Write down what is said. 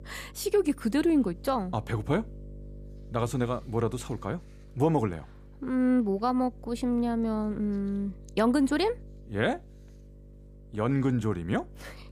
식욕이 그대로인 거 있죠? 아, 배고파요? 나가서 내가 뭐라도 사 올까요? 뭐 먹을래요? 음, 뭐가 먹고 싶냐면 음, 연근조림? 예? 연근조림이요?